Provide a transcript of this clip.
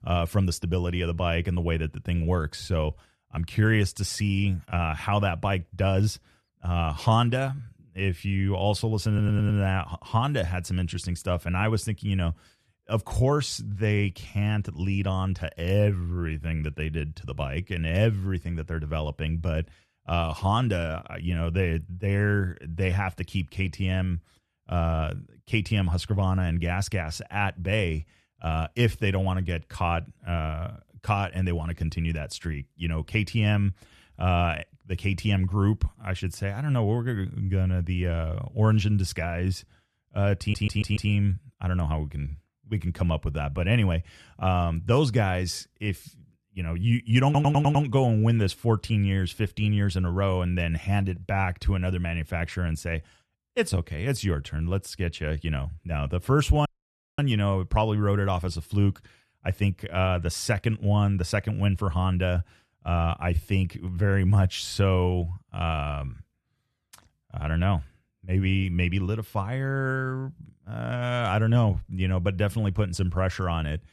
uh from the stability of the bike and the way that the thing works so I'm curious to see uh how that bike does uh Honda if you also listen to that Honda had some interesting stuff and I was thinking you know of course they can't lead on to everything that they did to the bike and everything that they're developing but uh Honda you know they they're they have to keep KTM uh, KTM Husqvarna and GasGas Gas at bay uh, if they don't want to get caught uh, caught and they want to continue that streak. You know, KTM, uh, the KTM group, I should say. I don't know what we're gonna the uh, orange in disguise uh, team. I don't know how we can we can come up with that. But anyway, um, those guys, if you know you, you don't go and win this fourteen years, fifteen years in a row, and then hand it back to another manufacturer and say it's okay it's your turn let's get you, you know now the first one you know probably wrote it off as a fluke i think uh the second one the second win for honda uh i think very much so um i don't know maybe maybe lit a fire uh i don't know you know but definitely putting some pressure on it